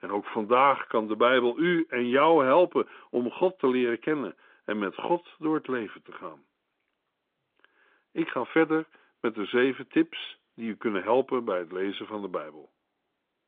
En ook vandaag kan de Bijbel u en jou helpen om God te leren kennen en met God door het leven te gaan. Ik ga verder met de zeven tips die u kunnen helpen bij het lezen van de Bijbel.